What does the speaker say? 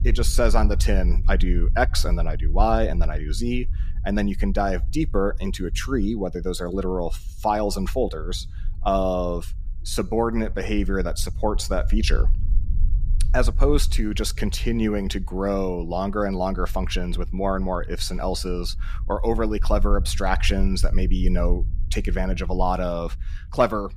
it just says on the tin, I do X and then I do Y and then I do Z. And then you can dive deeper into a tree, whether those are literal files and folders of subordinate behavior that supports that feature. As opposed to just continuing to grow longer and longer functions with more and more ifs and elses or overly clever abstractions that maybe, you know, take advantage of a lot of clever